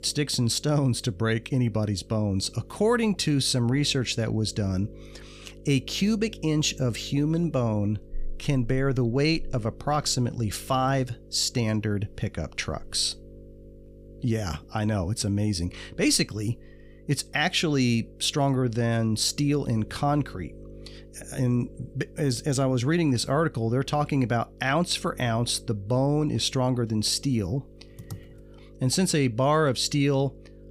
sticks and stones to break anybody's bones. According to some research that was done, a cubic inch of human bone can bear the weight of approximately five standard pickup trucks. Yeah, I know. It's amazing. Basically, it's actually stronger than steel and concrete. And as, as I was reading this article, they're talking about ounce for ounce, the bone is stronger than steel. And since a bar of steel